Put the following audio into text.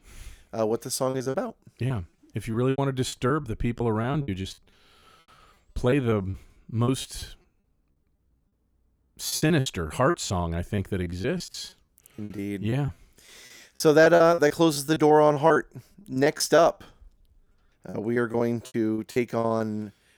uh, what the song is about yeah if you really want to disturb the people around you just play the most sinister heart song i think that exists indeed yeah so that uh, that closes the door on heart next up uh, we are going to take on